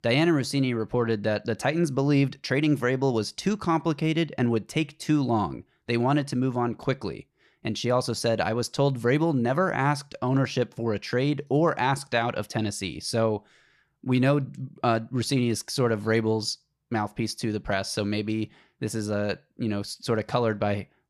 Diana Rossini reported that the Titans believed trading Vrabel was too complicated and would take too long. They wanted to move on quickly. And she also said, "I was told Vrabel never asked ownership for a trade or asked out of Tennessee." So, we know uh, Russini is sort of Vrabel's mouthpiece to the press. So maybe this is a you know sort of colored by